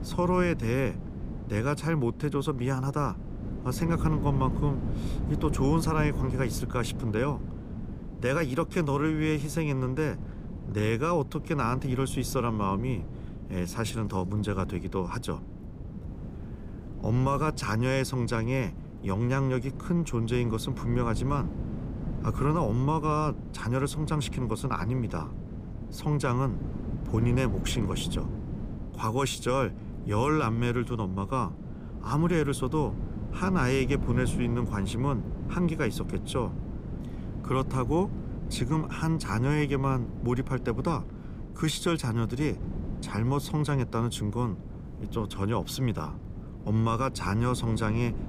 서로에 대해 내가 잘 못해줘서 미안하다 생각하는 것만큼 이또 좋은 사랑의 관계가 있을까 싶은데요 내가 이렇게 너를 위해 희생했는데 내가 어떻게 나한테 이럴 수 있어란 마음이 사실은 더 문제가 되기도 하죠 엄마가 자녀의 성장에 영향력이 큰 존재인 것은 분명하지만 아, 그러나 엄마가 자녀를 성장시키는 것은 아닙니다. 성장은 본인의 몫인 것이죠. 과거 시절 열 남매를 둔 엄마가 아무리 애를 써도 한 아이에게 보낼 수 있는 관심은 한계가 있었겠죠. 그렇다고 지금 한 자녀에게만 몰입할 때보다 그 시절 자녀들이 잘못 성장했다는 증거는 전혀 없습니다. 엄마가 자녀 성장에